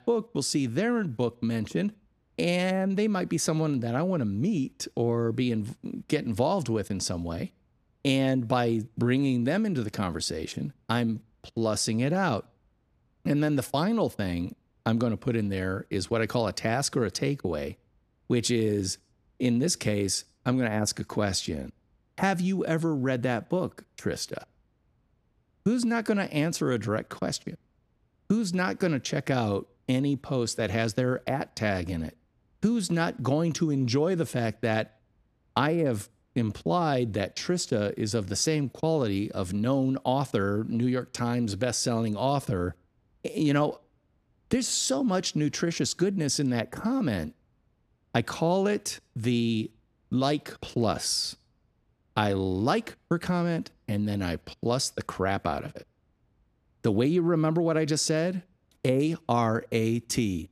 book will see their book mentioned, and they might be someone that I want to meet or be in, get involved with in some way. And by bringing them into the conversation, I'm plussing it out. And then the final thing I'm going to put in there is what I call a task or a takeaway, which is, in this case, I'm going to ask a question: Have you ever read that book, Trista? who's not going to answer a direct question who's not going to check out any post that has their at tag in it who's not going to enjoy the fact that i have implied that trista is of the same quality of known author new york times best-selling author you know there's so much nutritious goodness in that comment i call it the like plus i like her comment and then I plus the crap out of it. The way you remember what I just said, A R A T.